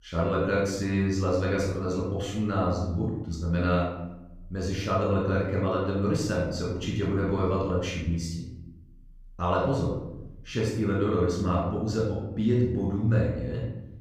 Charles Leclerc si z Las Vegas odvezl 18 bodů, to znamená, mezi Charlesem Leclercem a Lendem Norrisem se určitě bude bojovat o lepší místí. Ale pozor, šestý Lando Norris má pouze o pět bodů méně